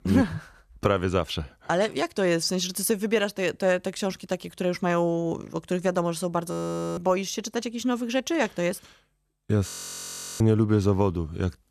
prawie zawsze. Ale jak to jest, w sensie, że ty sobie wybierasz te, te, te książki, takie, które już mają, o których wiadomo, że są bardzo boisz się czytać jakichś nowych rzeczy? Jak to jest? Ja nie lubię zawodu. Jak